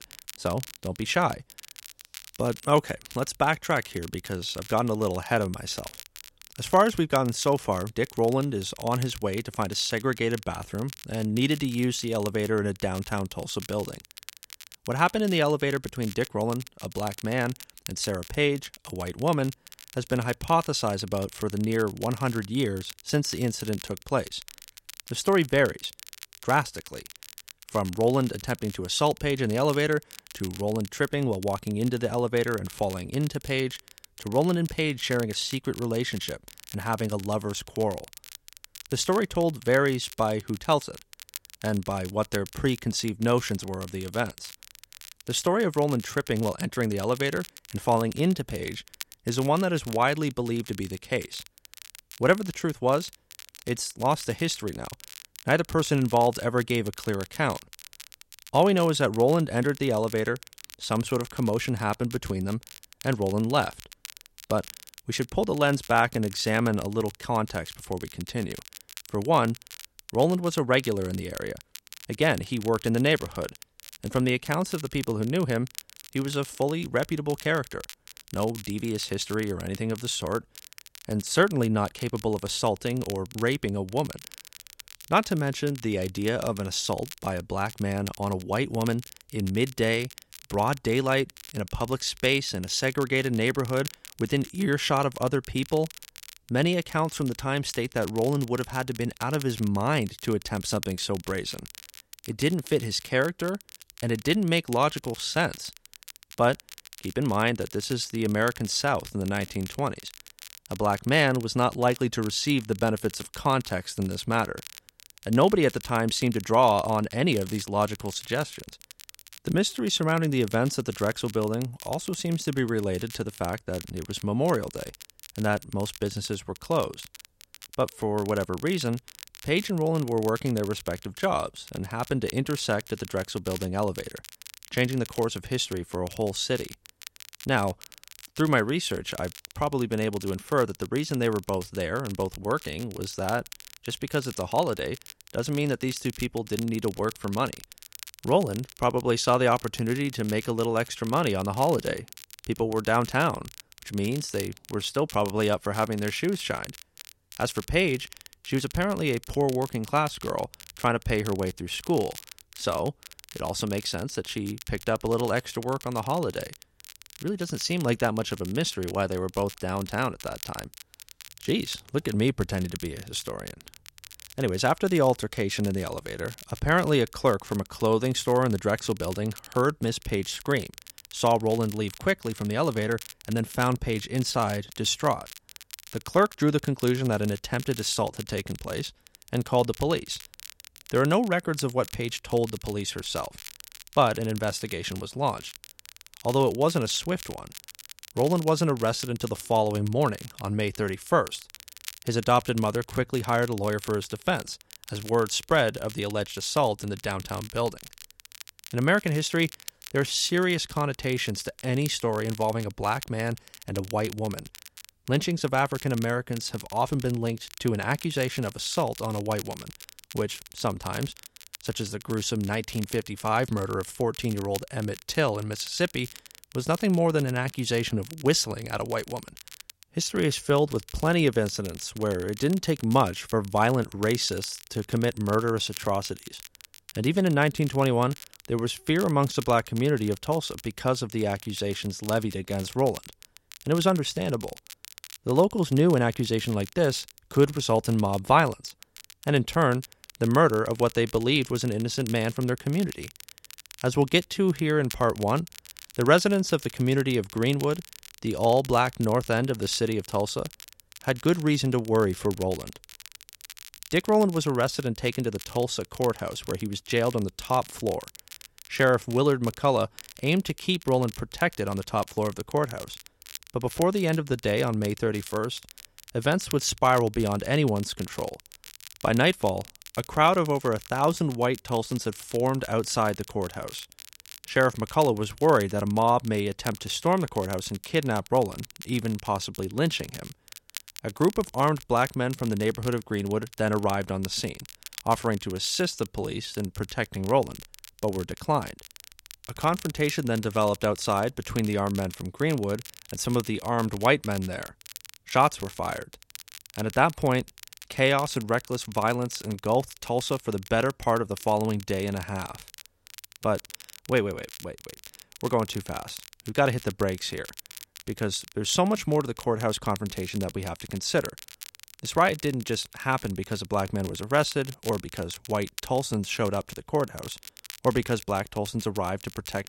so don't be shy. but okay, let's backtrack here because i've gotten a little ahead of myself. as far as we've gotten so far, dick roland is on his way to find a segregated bathroom and needed to use the elevator in a downtown tulsa building. what happened in the elevator between dick roland, a black man, and sarah page, a white woman, has been hypothesized about for the near 100 years since the incident took place. The story varies drastically from Roland attempting to assault Paige in the elevator to Roland tripping while walking into the elevator and falling into Paige to Roland and Paige sharing a secret relationship and having a lover's quarrel. The story told varies by who tells it and by what their preconceived notions were of the events. The story of Roland tripping while entering the elevator and falling into Paige is the one that is widely believed to be the case. Whatever the truth was, it's lost to history now. Neither person involved ever gave a clear account. All we know is that Roland entered the elevator, some sort of commotion happened between them, and Roland left. But we should pull the lens back and examine a little context before we continue. For one, Roland was a regular in the area. Again, he worked in the neighborhood, and from the accounts of the people who knew him, he was a fully reputable character, no devious history or anything of the sort. And certainly not capable of assaulting or raping a woman, not to mention the idea of an assault by a black man on a white woman in midday, broad daylight, in a public space in a segregated neighborhood, within earshot of other people. Many accounts from the time state that Roland would have had to been out of his mind to attempt something so brazen. It didn't fit his character, and it didn't make logical sense. But keep in mind that this is the American South in the 1920s a black man was not likely to receive the benefits of context in this matter, and nobody at the time seemed to draw on any of these logical suggestions. the mystery surrounding the events at the drexel building also seems to be related to the fact that it was memorial day and that most businesses were closed. but for whatever reason, page and roland were working their respective jobs and happened to intersect at the drexel building elevator, changing the course of history for a whole city. now, through my research, i've. Probably been able to infer that the reason they were both there and both working was that just because it's a holiday doesn't mean that these two people didn't need to work for money. Roland probably saw the opportunity to make a little extra money on the holiday. People were downtown, which means they were still probably up for having their shoes shined. As for Paige, she was apparently a poor working class girl trying to pay her way through school, so it also makes sense that she picked up a little extra work on the holiday. Really doesn't seem like that much of a mystery why they were both downtown at that time. Geez, look at me pretending to be a historian. Anyways, after the altercation in the elevator, apparently a clerk from a clothing store in the Drexel building heard Miss Page scream, saw Roland leave quickly from the elevator, and then found Page inside, distraught. The clerk drew the conclusion that an attempted assault had taken place and called the police. There are no records of what Page told the police herself, but an investigation was launched. Although it wasn't a swift one, Roland wasn't arrested until the following morning, on May 31st. His adopted mother quickly hired a lawyer for his defense, as word spread of the alleged assault in the downtown building. In American history, there are serious connotations to any story involving a black man and a white woman. Lynchings of African Americans have often been linked to an accusation of assault on a white woman, which, sometimes, such as the gruesome 1955 murder of 14 year old Emmett Till in Mississippi, was nothing more than an accusation of whistling at a white woman. History is filled with plenty of incidents where it didn't take much for violent racists to commit murderous atrocities. And even in 1921, there was fear amongst the black community of Tulsa because of the accusations levied against Roland. And it was understandable. The locals knew an accusation like this could result in mob violence, and in turn, the murder of what they believed was an innocent man from their community. As we'll get to here in part one, the residents of the community of Greenwood, the all black north end of the city of Tulsa, had good reason to worry for Roland. Dick Roland was arrested and taken to the Tulsa courthouse where he was jailed on the top floor. Sheriff Willard McCullough aimed to keep Roland protected on the top floor of the courthouse, but before the end of the day on May 31st, events would spiral beyond anyone's control. By nightfall, a crowd of over a thousand white Tulsans had formed outside the courthouse. Sheriff McCullough was worried that a mob may attempt to storm the courthouse and kidnap Roland, even possibly lynching him. A group of armed black men from the neighborhood of Greenwood then arrived on the scene, offering to assist the police in protecting Roland, but were declined. A confrontation then developed outside between the armed men from Greenwood and some of the armed white men there. Shots were fired, and at that point, chaos and reckless violence engulfed Tulsa for the better part of the following day and a half. But wait, wait, wait, wait, wait. We're going too fast. We've got to hit the brakes here because there's so much more to the courthouse confrontation that we have to consider. This riot didn't just happen because a black man was arrested or because white Tulsans showed up to the courthouse or because black Tulsans arrived to